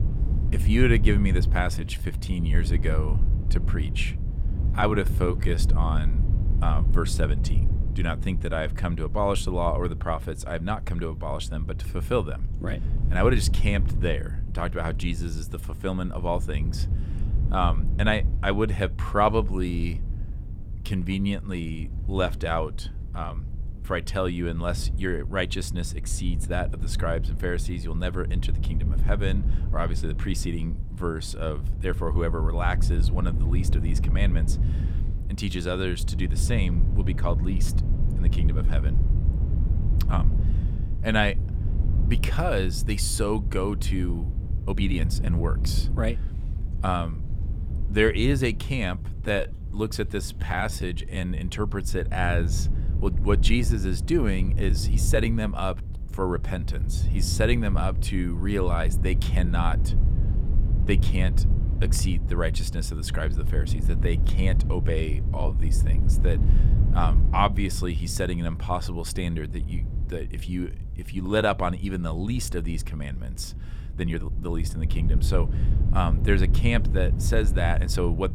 if you had given me this passage fifteen years ago to preach, I would have focused on uh, verse seventeen. Do not think that I have come to abolish the law or the prophets. I have not come to abolish them, but to fulfill them. Right, and I would have just camped there and talked about how Jesus is the fulfillment of all things. Um, and I, I would have probably conveniently left out, um, for I tell you, unless your righteousness exceeds that of the scribes and Pharisees, you'll never enter the kingdom of heaven. Or obviously, the preceding verse of, therefore, whoever relaxes one of the least of these commandments and teaches others to do the same will be called least in the kingdom of heaven. Um, and I, because they so go to obedience and works. Right. Um, there is a camp that looks at this passage and interprets it as, well, what Jesus is doing is he's setting them up for repentance. He's setting them up to realize they cannot, they can't exceed the righteousness of the scribes and the Pharisees, that they can't obey all these things that um, obviously he's setting an impossible standard that you that if you if you lit up on even the least of these commandments, then you're the, the least in the kingdom. So, um, there's a camp that says that and so what